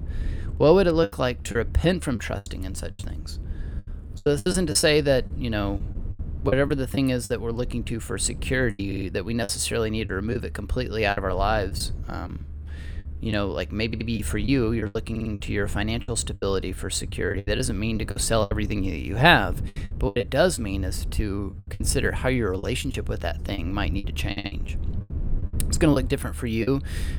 What would it look like to repent from trusting in such things? So this isn't to say that, you know, whatever the thing is that we're looking to for security, that we necessarily need to remove it completely out of our lives. Um, you know, like maybe for you, you're looking to your financial stability for security. That doesn't mean to go sell everything that you have, but what it does mean is to consider how your relationship with that thing might need to change it's going to look different for you